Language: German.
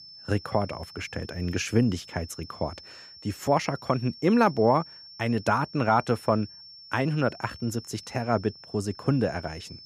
Rekord aufgestellt, einen Geschwindigkeitsrekord. Die Forscher konnten im Labor eine Datenrate von 178 Terabit pro Sekunde erreichen.